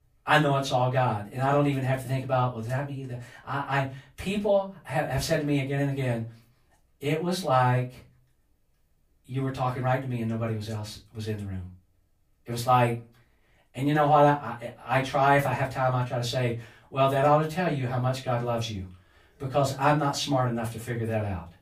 I know it's all God, and I don't even have to think about, well, does that mean that? I, I people have have said to me again and again, it was like you were talking right to me, and nobody was else was in the room. It was like. And you know what? I, I, I try. If I have time, I try to say, "Well, that ought to tell you how much God loves you," because I'm not smart enough to figure that out.